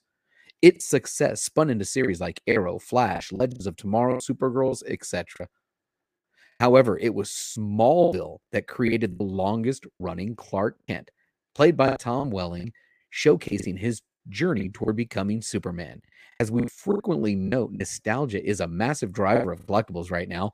Its success spun into series like Arrow, Flash, Legends of Tomorrow, Supergirls, etc. However, it was Smallville that created the longest running Clark Kent, played by Tom Welling, showcasing his journey toward becoming Superman. As we frequently note, nostalgia is a massive driver of collectibles right now,